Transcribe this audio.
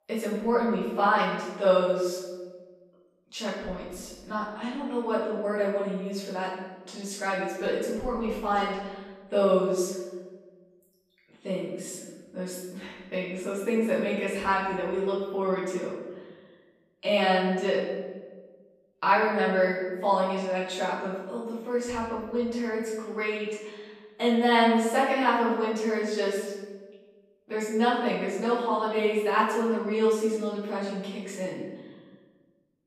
it's important we find those checkpoints. Not I don't know what the word I want to use for that to describe is, but it's important we find those Things, those things, those things that make us happy that we look forward to. And I remember falling into that trap of, oh, the first half of winter, it's great. And then the second half of winter is just, there's nothing, there's no holidays. That's when the real seasonal depression kicks in.